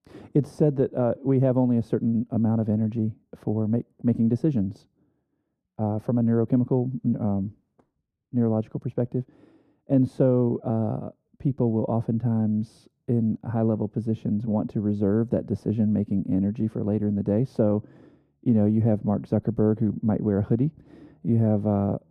it's said that uh, we have only a certain amount of energy for make making decisions uh, from a neurochemical um, neurological perspective and so uh People will oftentimes in high level positions want to reserve that decision making energy for later in the day. So, you know, you have Mark Zuckerberg who might wear a hoodie. You have